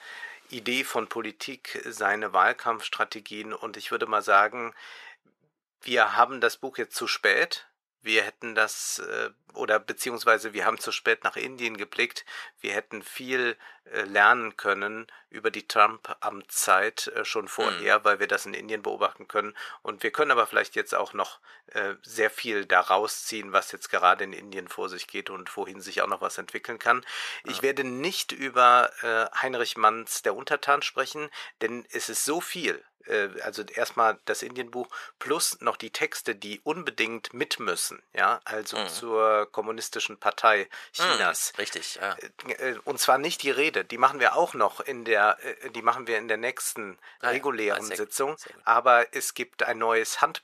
Idee von Politik, seine Wahlkampfstrategien. Und ich würde mal sagen, wir haben das Buch jetzt zu spät. Wir hätten das oder beziehungsweise wir haben zu spät nach Indien geblickt. Wir hätten viel lernen können über die Trump am Zeit schon vorher, mhm. weil wir das in Indien beobachten können. Und wir können aber vielleicht jetzt auch noch sehr viel daraus ziehen, was jetzt gerade in Indien vor sich geht und wohin sich auch noch was entwickeln kann. Ja. Ich werde nicht über Heinrich Manns der Untertan sprechen, denn es ist so viel. Also erstmal das Indienbuch plus noch die Texte, die unbedingt mit müssen. Ja, also mm. zur Kommunistischen Partei Chinas. Mm, richtig, ja. Und zwar nicht die Rede, die machen wir auch noch in der, die machen wir in der nächsten ah, regulären ja. Sitzung. Sehr gut. Sehr gut. Aber es gibt ein neues